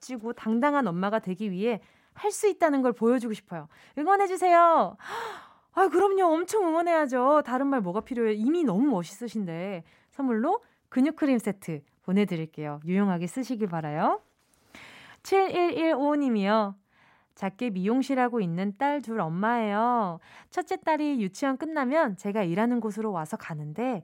당당한 엄마가 되기 위해 할수 있다는 걸 보여주고 싶어요. 응원해 주세요. 아, 그럼요. 엄청 응원해야죠. 다른 말 뭐가 필요해요? 이미 너무 멋있으신데. 선물로 근육 크림 세트 보내 드릴게요. 유용하게 쓰시길 바라요. 7115 님이요. 작게 미용실하고 있는 딸둘 엄마예요. 첫째 딸이 유치원 끝나면 제가 일하는 곳으로 와서 가는데